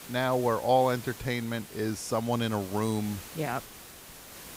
now where all entertainment is someone in a room yeah